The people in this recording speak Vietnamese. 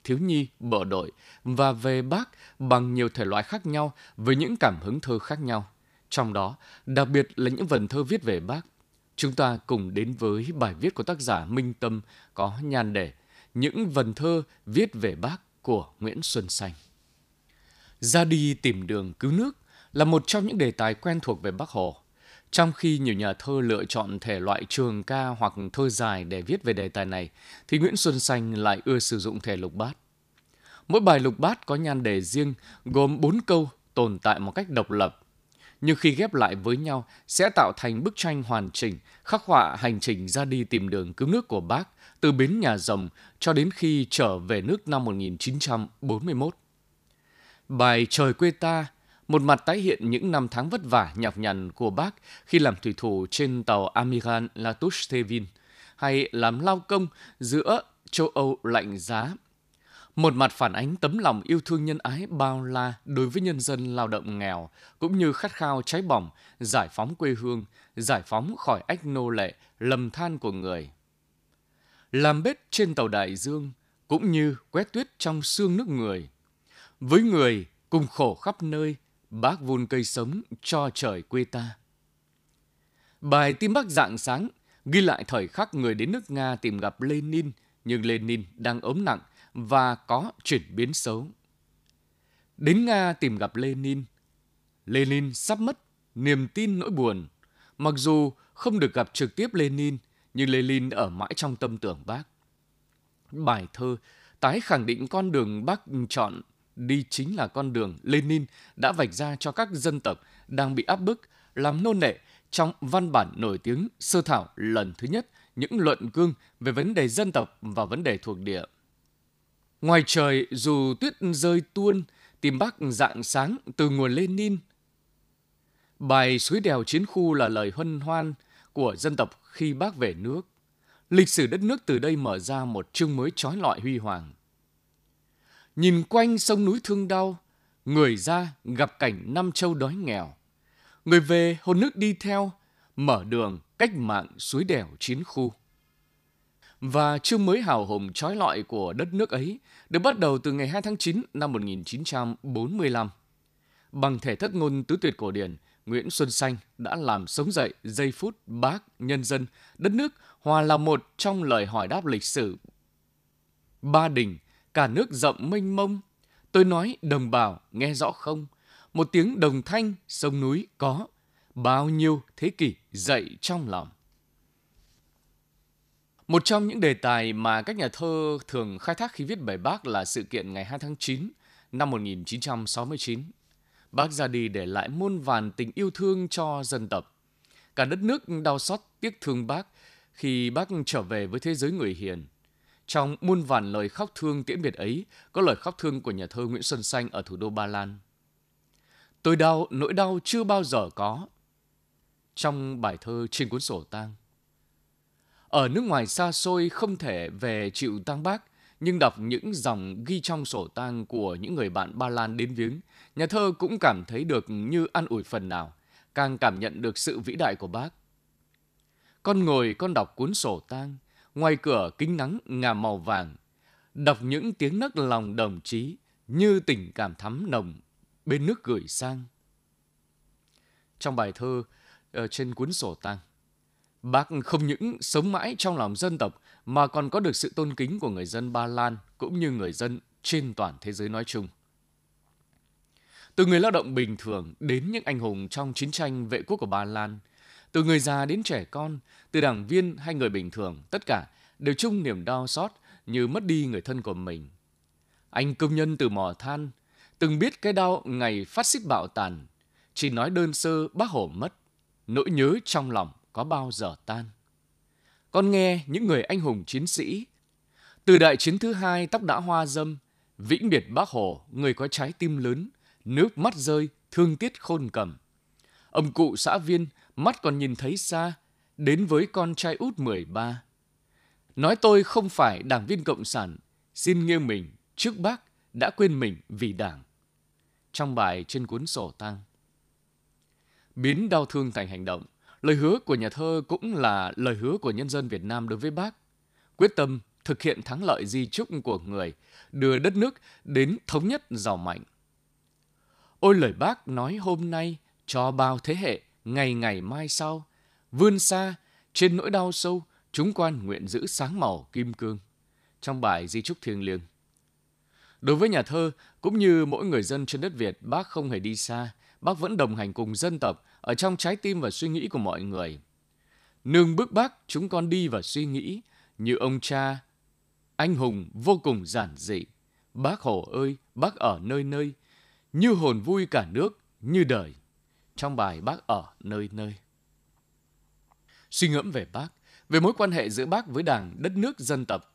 thiếu nhi, bộ đội và về bác bằng nhiều thể loại khác nhau với những cảm hứng thơ khác nhau. Trong đó, đặc biệt là những vần thơ viết về bác. Chúng ta cùng đến với bài viết của tác giả Minh Tâm có nhan đề Những vần thơ viết về bác của Nguyễn Xuân Sanh. Ra đi tìm đường cứu nước là một trong những đề tài quen thuộc về Bắc Hồ. Trong khi nhiều nhà thơ lựa chọn thể loại trường ca hoặc thơ dài để viết về đề tài này, thì Nguyễn Xuân Sanh lại ưa sử dụng thể lục bát. Mỗi bài lục bát có nhan đề riêng, gồm 4 câu tồn tại một cách độc lập nhưng khi ghép lại với nhau sẽ tạo thành bức tranh hoàn chỉnh khắc họa hành trình ra đi tìm đường cứu nước của bác từ bến nhà rồng cho đến khi trở về nước năm 1941. Bài trời quê ta một mặt tái hiện những năm tháng vất vả nhọc nhằn của bác khi làm thủy thủ trên tàu Amiran Latouche-Tevin hay làm lao công giữa châu Âu lạnh giá một mặt phản ánh tấm lòng yêu thương nhân ái bao la đối với nhân dân lao động nghèo, cũng như khát khao cháy bỏng, giải phóng quê hương, giải phóng khỏi ách nô lệ, lầm than của người. Làm bếp trên tàu đại dương, cũng như quét tuyết trong xương nước người. Với người cùng khổ khắp nơi, bác vun cây sống cho trời quê ta. Bài tim bác dạng sáng ghi lại thời khắc người đến nước Nga tìm gặp Lenin, nhưng Lenin đang ốm nặng và có chuyển biến xấu. Đến Nga tìm gặp Lenin. Lenin sắp mất niềm tin nỗi buồn. Mặc dù không được gặp trực tiếp Lenin, nhưng Lenin ở mãi trong tâm tưởng bác. Bài thơ tái khẳng định con đường bác chọn đi chính là con đường Lenin đã vạch ra cho các dân tộc đang bị áp bức, làm nô nệ trong văn bản nổi tiếng sơ thảo lần thứ nhất những luận cương về vấn đề dân tộc và vấn đề thuộc địa ngoài trời dù tuyết rơi tuôn tìm bác dạng sáng từ nguồn lenin bài suối đèo chiến khu là lời hân hoan của dân tộc khi bác về nước lịch sử đất nước từ đây mở ra một chương mới trói lọi huy hoàng nhìn quanh sông núi thương đau người ra gặp cảnh năm châu đói nghèo người về hôn nước đi theo mở đường cách mạng suối đèo chiến khu và chương mới hào hùng trói lọi của đất nước ấy được bắt đầu từ ngày 2 tháng 9 năm 1945. Bằng thể thất ngôn tứ tuyệt cổ điển, Nguyễn Xuân Xanh đã làm sống dậy giây phút bác nhân dân đất nước hòa là một trong lời hỏi đáp lịch sử. Ba đình cả nước rộng mênh mông, tôi nói đồng bào nghe rõ không, một tiếng đồng thanh sông núi có, bao nhiêu thế kỷ dậy trong lòng. Một trong những đề tài mà các nhà thơ thường khai thác khi viết bài bác là sự kiện ngày 2 tháng 9 năm 1969. Bác ra đi để lại muôn vàn tình yêu thương cho dân tộc. Cả đất nước đau xót tiếc thương bác khi bác trở về với thế giới người hiền. Trong muôn vàn lời khóc thương tiễn biệt ấy, có lời khóc thương của nhà thơ Nguyễn Xuân Xanh ở thủ đô Ba Lan. Tôi đau, nỗi đau chưa bao giờ có. Trong bài thơ trên cuốn sổ tang, ở nước ngoài xa xôi không thể về chịu tang bác nhưng đọc những dòng ghi trong sổ tang của những người bạn Ba Lan đến viếng, nhà thơ cũng cảm thấy được như an ủi phần nào, càng cảm nhận được sự vĩ đại của bác. Con ngồi con đọc cuốn sổ tang, ngoài cửa kính nắng ngà màu vàng, đọc những tiếng nấc lòng đồng chí như tình cảm thắm nồng bên nước gửi sang. Trong bài thơ ở trên cuốn sổ tang, Bác không những sống mãi trong lòng dân tộc mà còn có được sự tôn kính của người dân Ba Lan cũng như người dân trên toàn thế giới nói chung. Từ người lao động bình thường đến những anh hùng trong chiến tranh vệ quốc của Ba Lan, từ người già đến trẻ con, từ đảng viên hay người bình thường, tất cả đều chung niềm đau xót như mất đi người thân của mình. Anh công nhân từ mò than, từng biết cái đau ngày phát xít bạo tàn, chỉ nói đơn sơ bác hổ mất, nỗi nhớ trong lòng có bao giờ tan. Con nghe những người anh hùng chiến sĩ. Từ đại chiến thứ hai tóc đã hoa dâm, vĩnh biệt bác hồ, người có trái tim lớn, nước mắt rơi, thương tiết khôn cầm. Ông cụ xã viên, mắt còn nhìn thấy xa, đến với con trai út 13. Nói tôi không phải đảng viên cộng sản, xin nghe mình, trước bác đã quên mình vì đảng. Trong bài trên cuốn sổ tăng. Biến đau thương thành hành động. Lời hứa của nhà thơ cũng là lời hứa của nhân dân Việt Nam đối với bác. Quyết tâm thực hiện thắng lợi di trúc của người, đưa đất nước đến thống nhất giàu mạnh. Ôi lời bác nói hôm nay, cho bao thế hệ, ngày ngày mai sau, vươn xa, trên nỗi đau sâu, chúng quan nguyện giữ sáng màu kim cương. Trong bài Di Trúc Thiêng Liêng Đối với nhà thơ, cũng như mỗi người dân trên đất Việt, bác không hề đi xa, bác vẫn đồng hành cùng dân tộc, ở trong trái tim và suy nghĩ của mọi người, nương bước bác chúng con đi và suy nghĩ như ông cha, anh hùng vô cùng giản dị, bác hồ ơi bác ở nơi nơi như hồn vui cả nước như đời trong bài bác ở nơi nơi suy ngẫm về bác về mối quan hệ giữa bác với đảng đất nước dân tộc